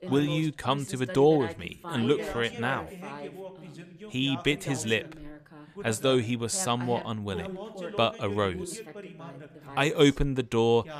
Will you come to the door with me and look for it now? He bit his lip as though he was somewhat unwilling, but arose. I opened the door